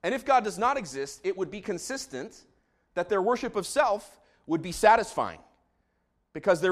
And if God does not exist, it would be consistent that their worship of self would be satisfying because